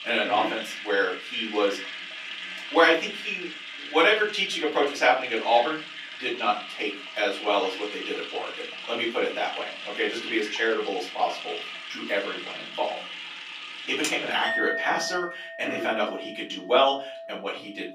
in an mm-hmm. offense where he was where i think he whatever teaching approach was happening at auburn did not take as well as what they did at Oregon. Let me put it that way. Okay, just to be as charitable as possible to everyone involved. He became an accurate passer and they mm. found out what he could do well and what he did